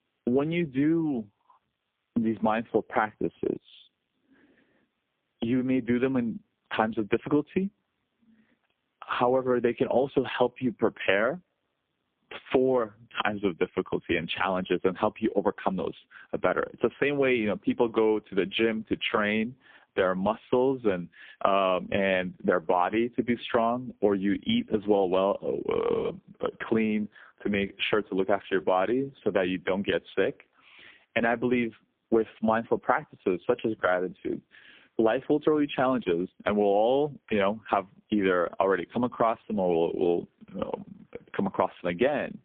when you do these mindful practices, you may do them in times of difficulty however they can also help you prepare for times of difficulty and challenges and help you overcome those better it's the same way you know people go to the gym to train their muscles and um, and their body to be strong or you eat as well well uh, clean to make sure to look after your body so that you don't get sick and i believe with mindful practices such as gratitude Life will throw you challenges and we'll all, you know, have either already come across them or we'll, we'll you know, come across them again.